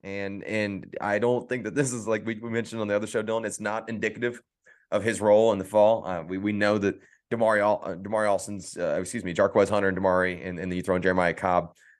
and and I don't think that this is like we, we mentioned on the other show, Dylan. It's not indicative of his role in the fall. Uh, we we know that demari Olson's uh, excuse me, Jarquez Hunter and Demari and, and the you throw Jeremiah Cobb